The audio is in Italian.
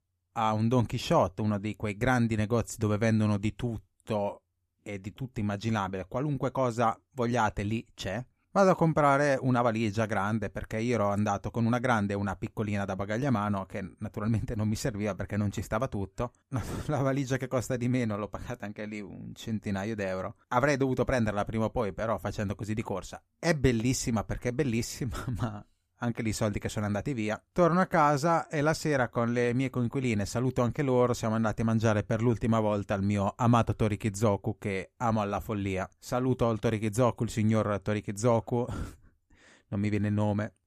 a un Don Quixote, uno di quei grandi negozi dove vendono di tutto e di tutto immaginabile. Qualunque cosa vogliate, lì c'è. Vado a comprare una valigia grande perché io ero andato con una grande e una piccolina da bagaglia a mano che naturalmente non mi serviva perché non ci stava tutto. La valigia che costa di meno l'ho pagata anche lì un centinaio d'euro. Avrei dovuto prenderla prima o poi però facendo così di corsa. È bellissima perché è bellissima ma anche lì i soldi che sono andati via, torno a casa e la sera con le mie coinquiline saluto anche loro, siamo andati a mangiare per l'ultima volta al mio amato Torikizoku che amo alla follia. Saluto al Torikizoku, il signor Torikizoku, non mi viene il nome,